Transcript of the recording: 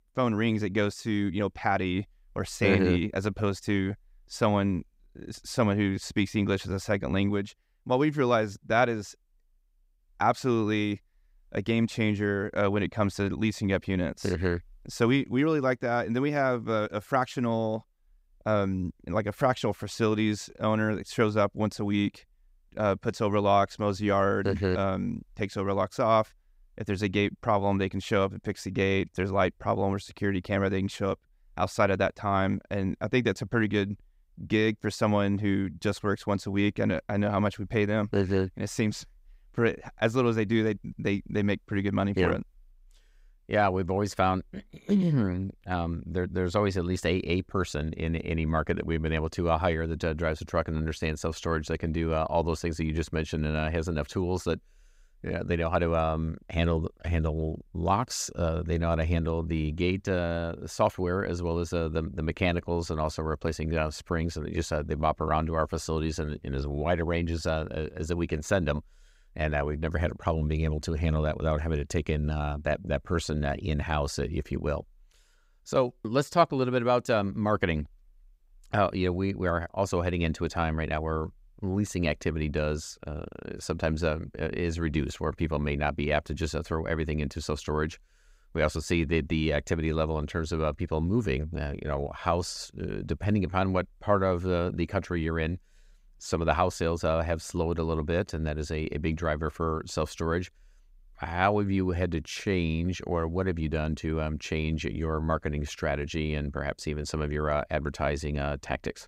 phone rings, it goes to you know, Patty or Sandy mm-hmm. as opposed to someone someone who speaks English as a second language. Well we've realized that is absolutely a Game changer uh, when it comes to leasing up units. Mm-hmm. So we, we really like that. And then we have a, a fractional, um, like a fractional facilities owner that shows up once a week, uh, puts over locks, mows the yard, mm-hmm. um, takes over locks off. If there's a gate problem, they can show up and fix the gate. If there's a light problem or security camera, they can show up outside of that time. And I think that's a pretty good gig for someone who just works once a week. And I know how much we pay them. Mm-hmm. And it seems. As little as they do, they they, they make pretty good money yeah. for it. Yeah, we've always found um, there, there's always at least a a person in any market that we've been able to uh, hire that uh, drives a truck and understands self storage. that can do uh, all those things that you just mentioned, and uh, has enough tools that uh, they know how to um, handle handle locks. Uh, they know how to handle the gate uh, software as well as uh, the the mechanicals, and also replacing uh, springs. And so just uh, they bop around to our facilities in as wide a range as uh, as that we can send them and uh, we've never had a problem being able to handle that without having to take in uh, that, that person uh, in-house uh, if you will so let's talk a little bit about um, marketing uh, you know we, we are also heading into a time right now where leasing activity does uh, sometimes uh, is reduced where people may not be apt to just uh, throw everything into self-storage we also see that the activity level in terms of uh, people moving uh, you know house uh, depending upon what part of uh, the country you're in some of the house sales uh, have slowed a little bit, and that is a, a big driver for self storage. How have you had to change, or what have you done to um, change your marketing strategy and perhaps even some of your uh, advertising uh, tactics?